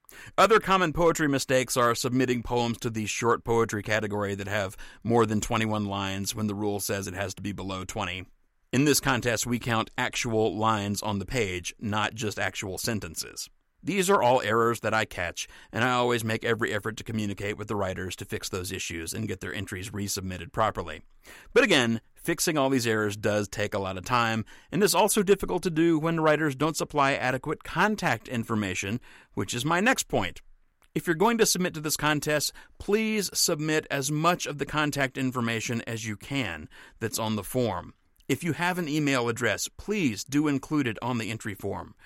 Other common poetry mistakes are submitting poems to the short poetry category that have more than 21 lines when the rule says it has to be below 20. In this contest, we count actual lines on the page, not just actual sentences. These are all errors that I catch, and I always make every effort to communicate with the writers to fix those issues and get their entries resubmitted properly. But again, fixing all these errors does take a lot of time, and it's also difficult to do when writers don't supply adequate contact information, which is my next point. If you're going to submit to this contest, please submit as much of the contact information as you can that's on the form. If you have an email address, please do include it on the entry form.